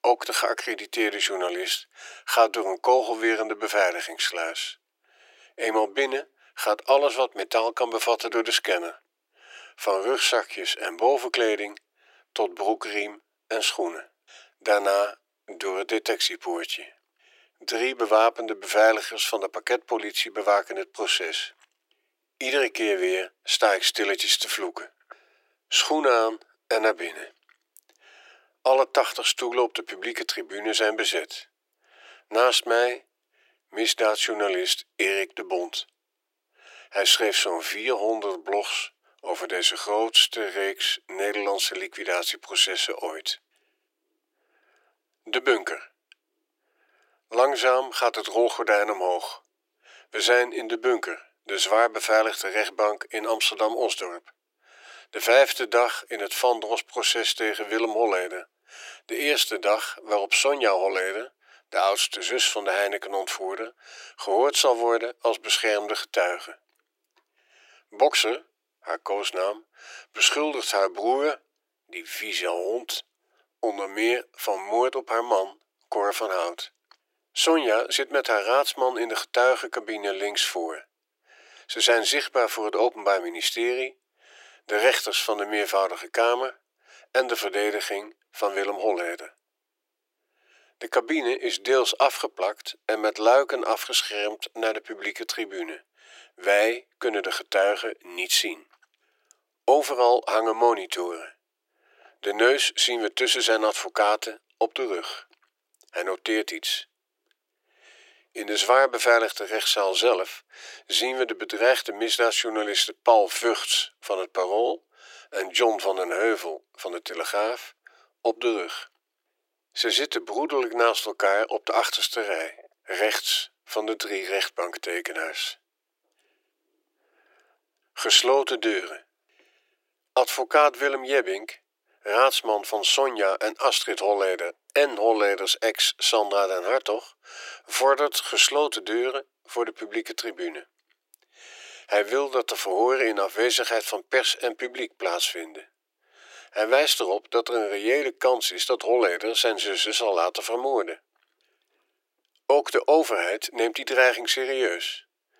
ook de geaccrediteerde journalist, gaat door een kogelwerende beveiligingssluis. Eenmaal binnen. Gaat alles wat metaal kan bevatten door de scanner. Van rugzakjes en bovenkleding tot broekriem en schoenen. Daarna door het detectiepoortje. Drie bewapende beveiligers van de pakketpolitie bewaken het proces. Iedere keer weer sta ik stilletjes te vloeken. Schoenen aan en naar binnen. Alle tachtig stoelen op de publieke tribune zijn bezet. Naast mij misdaadjournalist Erik de Bond. Hij schreef zo'n 400 blogs over deze grootste reeks Nederlandse liquidatieprocessen ooit. De bunker. Langzaam gaat het rolgordijn omhoog. We zijn in de bunker, de zwaar beveiligde rechtbank in Amsterdam-Osdorp. De vijfde dag in het vandros proces tegen Willem Hollede. De eerste dag waarop Sonja Hollede, de oudste zus van de Heineken ontvoerde, gehoord zal worden als beschermde getuige. Bokse, haar koosnaam, beschuldigt haar broer, die vieze hond, onder meer van moord op haar man, Cor van Hout. Sonja zit met haar raadsman in de getuigencabine linksvoor. Ze zijn zichtbaar voor het Openbaar Ministerie, de rechters van de Meervoudige Kamer en de verdediging van Willem Hollede. De cabine is deels afgeplakt en met luiken afgeschermd naar de publieke tribune. Wij kunnen de getuigen niet zien. Overal hangen monitoren. De neus zien we tussen zijn advocaten op de rug. Hij noteert iets. In de zwaar beveiligde rechtszaal zelf zien we de bedreigde misdaadsjournalisten Paul Vugts van het Parool en John van den Heuvel van de Telegraaf op de rug. Ze zitten broederlijk naast elkaar op de achterste rij, rechts van de drie rechtbanktekenaars. Gesloten deuren. Advocaat Willem Jebbink, raadsman van Sonja en Astrid Holleder en Holleder's ex Sandra Den Hartog, vordert gesloten deuren voor de publieke tribune. Hij wil dat de verhoren in afwezigheid van pers en publiek plaatsvinden. Hij wijst erop dat er een reële kans is dat Holleder zijn zussen zal laten vermoorden. Ook de overheid neemt die dreiging serieus.